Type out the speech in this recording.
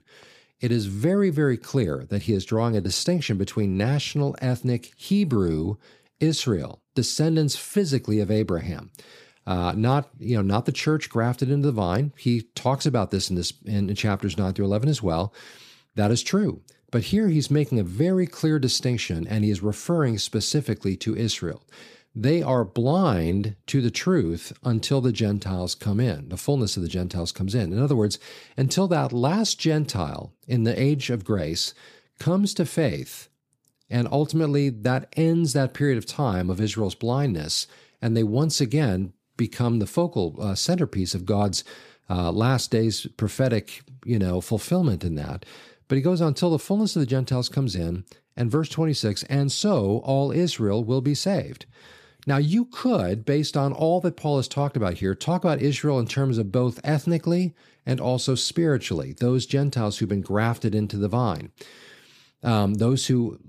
it is very very clear that he is drawing a distinction between national ethnic hebrew israel descendants physically of abraham uh, not you know not the church grafted into the vine he talks about this in this in chapters 9 through 11 as well that is true but here he's making a very clear distinction and he is referring specifically to israel they are blind to the truth until the Gentiles come in, the fullness of the Gentiles comes in. In other words, until that last Gentile in the age of grace comes to faith, and ultimately that ends that period of time of Israel's blindness, and they once again become the focal uh, centerpiece of God's uh, last days prophetic, you know, fulfillment in that. But he goes on until the fullness of the Gentiles comes in, and verse 26, "...and so all Israel will be saved." Now, you could, based on all that Paul has talked about here, talk about Israel in terms of both ethnically and also spiritually, those Gentiles who've been grafted into the vine, um, those who,